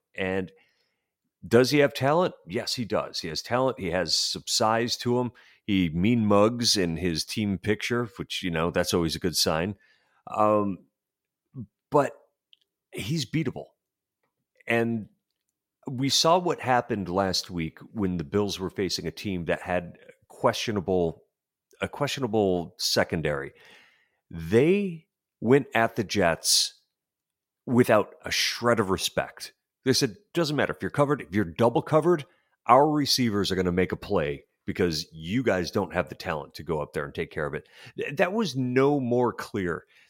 and does he have talent yes he does he has talent he has some size to him he mean mugs in his team picture which you know that's always a good sign um, but he's beatable and we saw what happened last week when the bills were facing a team that had questionable a questionable secondary they went at the jets without a shred of respect they said doesn't matter if you're covered if you're double covered our receivers are going to make a play because you guys don't have the talent to go up there and take care of it Th- that was no more clear